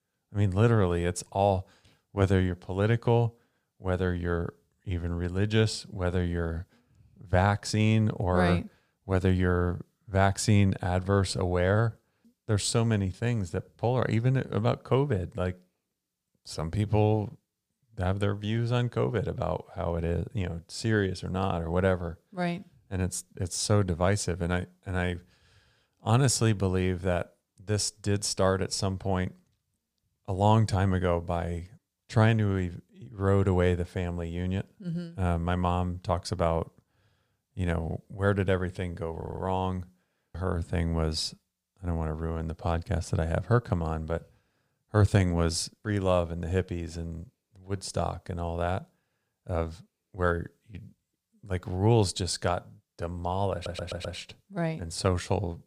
i mean literally it's all whether you're political whether you're even religious whether you're vaccine or right. whether you're vaccine adverse aware there's so many things that polar even about covid like some people have their views on covid about how it is you know serious or not or whatever right and it's it's so divisive and i and i honestly believe that this did start at some point a long time ago by Trying to erode away the family union. Mm-hmm. Uh, my mom talks about, you know, where did everything go wrong? Her thing was I don't want to ruin the podcast that I have her come on, but her thing was free love and the hippies and Woodstock and all that, of where you, like rules just got demolished. Right. And social